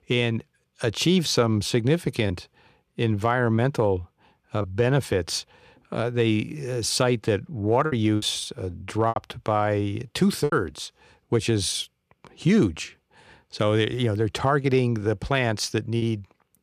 and achieve some significant environmental uh, benefits. Uh, they uh, cite that water use uh, dropped by two thirds, which is huge. So you know they're targeting the plants that need